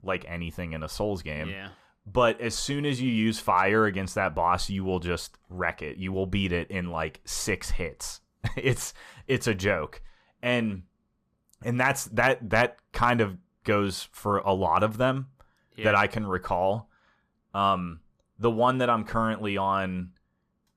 like anything in a souls game yeah but as soon as you use fire against that boss, you will just wreck it. You will beat it in like six hits. It's it's a joke. And and that's that that kind of goes for a lot of them yeah. that I can recall. Um, the one that I'm currently on,